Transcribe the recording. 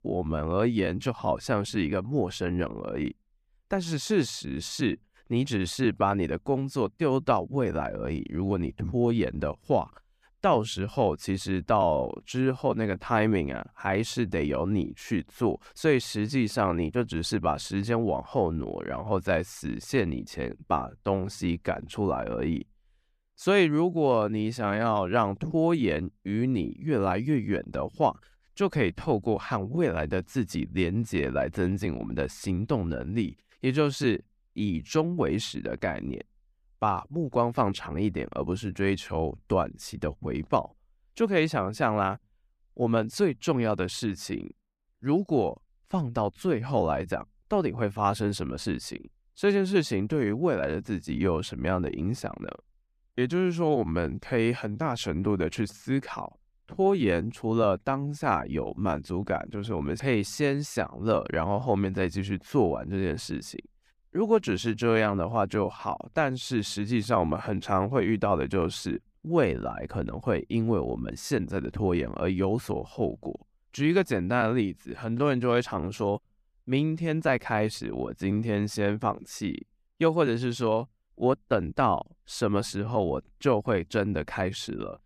我们而言就好像是一个陌生人而已。但是事实是。你只是把你的工作丢到未来而已。如果你拖延的话，到时候其实到之后那个 timing 啊，还是得由你去做。所以实际上，你就只是把时间往后挪，然后在死线以前把东西赶出来而已。所以，如果你想要让拖延与你越来越远的话，就可以透过和未来的自己连接来增进我们的行动能力，也就是。以终为始的概念，把目光放长一点，而不是追求短期的回报，就可以想象啦。我们最重要的事情，如果放到最后来讲，到底会发生什么事情？这件事情对于未来的自己又有什么样的影响呢？也就是说，我们可以很大程度的去思考，拖延除了当下有满足感，就是我们可以先享乐，然后后面再继续做完这件事情。如果只是这样的话就好，但是实际上我们很常会遇到的就是未来可能会因为我们现在的拖延而有所后果。举一个简单的例子，很多人就会常说：“明天再开始，我今天先放弃。”又或者是说：“我等到什么时候，我就会真的开始了